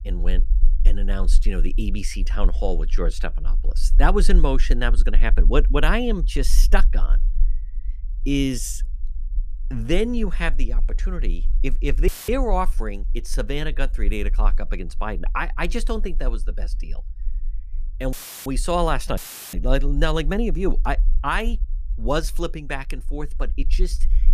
and went and announced, you know, the ABC Town Hall with George Stephanopoulos. That was in motion. That was going to happen. What what I am just stuck on is then you have the opportunity. If if they're offering it's Savannah Guthrie at eight o'clock up against Biden, I I just don't think that was the best deal. And we saw last night. Now, like many of you, I I was flipping back and forth, but it just